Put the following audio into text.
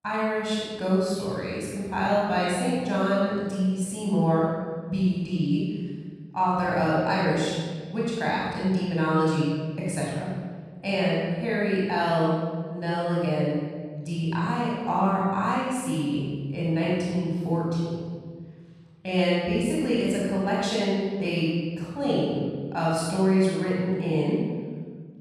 Irish Ghost Stories, compiled by St. John D. Seymour, B.D., author of Irish Witchcraft and Demonology, etc. And Harry L. Nelligan, D. I. R. I. C. in nineteen fourteen, and basically, it's a collection they claim of stories written in